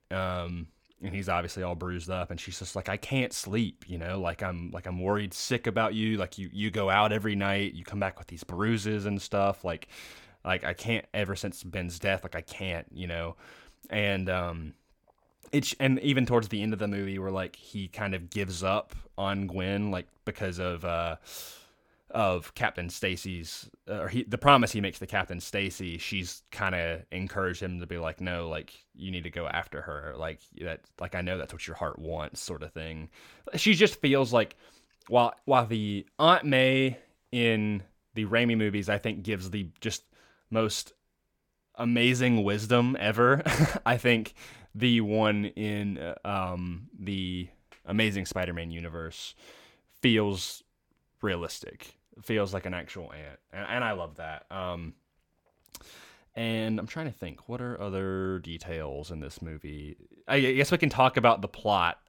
um and he's obviously all bruised up and she's just like i can't sleep you know like i'm like i'm worried sick about you like you you go out every night you come back with these bruises and stuff like like i can't ever since ben's death like i can't you know and um it's and even towards the end of the movie where like he kind of gives up on Gwen, like because of uh of Captain Stacy's or uh, the promise he makes to Captain Stacy, she's kinda encouraged him to be like, No, like you need to go after her. Like that like I know that's what your heart wants sort of thing. She just feels like while while the Aunt May in the Raimi movies I think gives the just most Amazing wisdom ever. I think the one in uh, um, the Amazing Spider-Man universe feels realistic. It feels like an actual ant, and, and I love that. Um, And I'm trying to think. What are other details in this movie? I guess we can talk about the plot